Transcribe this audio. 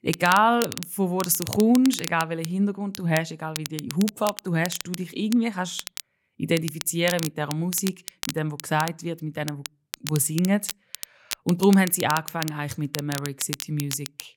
Egal von wo du kommst, egal welchen Hintergrund du hast, egal wie die hüpf du hast du dich irgendwie, kannst identifizieren mit dieser Musik, mit dem, wo gesagt wird, mit denen, wo singet. Und darum haben sie angefangen auch mit der Maverick City Music,